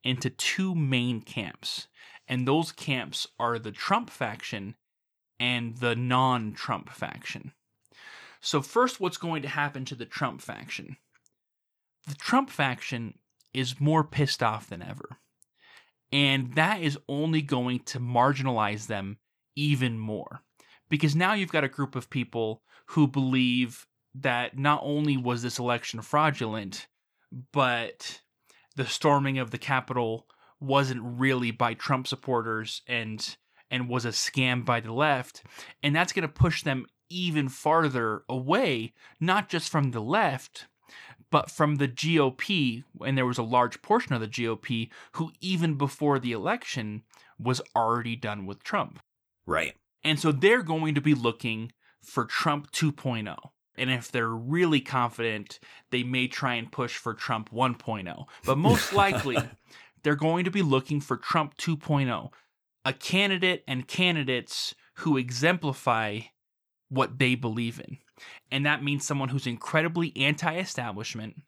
into two main camps. And those camps are the Trump faction and the non Trump faction. So, first, what's going to happen to the Trump faction? The Trump faction is more pissed off than ever. And that is only going to marginalize them even more. Because now you've got a group of people who believe that not only was this election fraudulent, but the storming of the Capitol wasn't really by Trump supporters and and was a scam by the left and that's going to push them even farther away not just from the left but from the GOP and there was a large portion of the GOP who even before the election was already done with Trump right and so they're going to be looking for Trump 2.0 and if they're really confident they may try and push for Trump 1.0 but most likely they're going to be looking for Trump 2.0 a candidate and candidates who exemplify what they believe in and that means someone who's incredibly anti-establishment